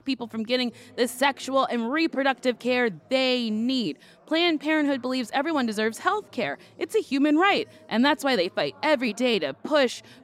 people from getting the sexual and reproductive care they need. Planned Parenthood believes everyone deserves health care. It's a human right. And that's why they fight every day to push